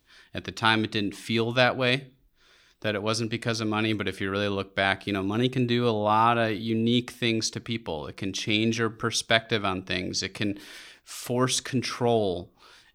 At the time, it didn't feel that way that it wasn't because of money, but if you really look back, you know, money can do a lot of unique things to people. It can change your perspective on things, it can force control,